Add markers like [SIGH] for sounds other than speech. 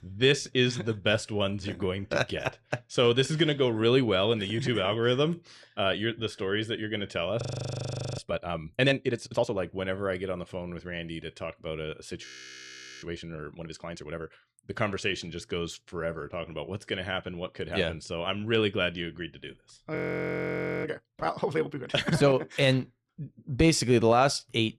this is the best ones you're going to get. So this is going to go really well in the YouTube [LAUGHS] algorithm. Uh, you're the stories that you're going to tell us. But um and then it, it's it's also like whenever I get on the phone with Randy to talk about a, a situation or one of his clients or whatever, the conversation just goes forever talking about what's going to happen, what could happen. Yeah. So I'm really glad you agreed to do this. Okay. Well, hopefully it will be good. [LAUGHS] so and Basically, the last